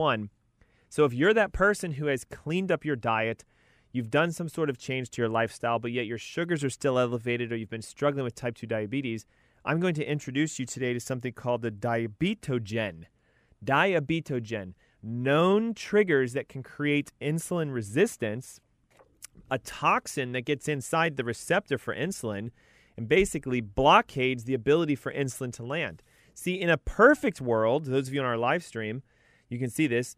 1. So if you're that person who has cleaned up your diet, You've done some sort of change to your lifestyle, but yet your sugars are still elevated, or you've been struggling with type 2 diabetes. I'm going to introduce you today to something called the diabetogen. Diabetogen, known triggers that can create insulin resistance, a toxin that gets inside the receptor for insulin and basically blockades the ability for insulin to land. See, in a perfect world, those of you on our live stream, you can see this